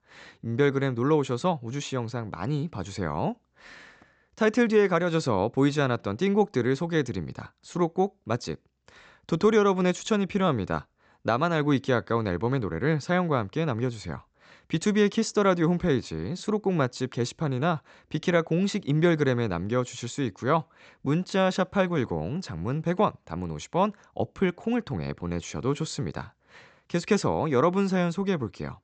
인별그램 놀러오셔서 우주씨 영상 많이 봐주세요. 타이틀 뒤에 가려져서 보이지 않았던 띵곡들을 소개해 드립니다. 수록곡 맛집. 도토리 여러분의 추천이 필요합니다. 나만 알고 있기 아까운 앨범의 노래를 사연과 함께 남겨 주세요. B2B의 키스터 라디오 홈페이지, 수록곡 맛집 게시판이나 비키라 공식 인별그램에 남겨 주실 수 있고요. 문자 샵8910 장문 100원, 단문 50원, 어플 콩을 통해 보내 주셔도 좋습니다. 계속해서 여러분 사연 소개해 볼게요.